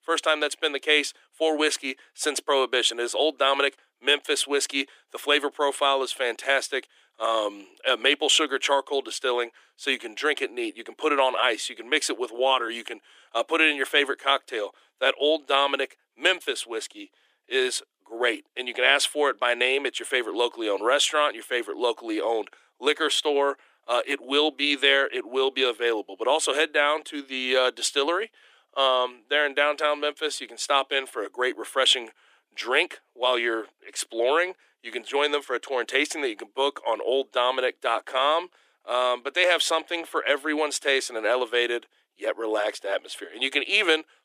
First time that's been the case for whiskey since Prohibition. It is Old Dominic Memphis whiskey. The flavor profile is fantastic. Um, uh, maple sugar charcoal distilling, so you can drink it neat. You can put it on ice. You can mix it with water. You can uh, put it in your favorite cocktail. That Old Dominic Memphis whiskey is great and you can ask for it by name it's your favorite locally owned restaurant your favorite locally owned liquor store uh, it will be there it will be available but also head down to the uh, distillery um, there in downtown memphis you can stop in for a great refreshing drink while you're exploring you can join them for a tour and tasting that you can book on olddominic.com um, but they have something for everyone's taste and an elevated Yet relaxed atmosphere. And you can even